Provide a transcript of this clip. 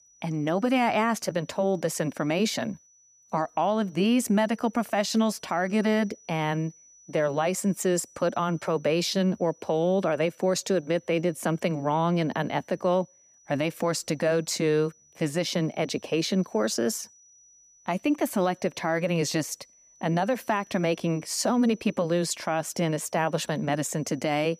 And nobody I asked had been told this information. Are all of these medical professionals targeted and their licenses put on probation or polled? Are they forced to admit they did something wrong and unethical? Are they forced to go to physician education courses? I think the selective targeting is just another factor making so many people lose trust in establishment medicine today.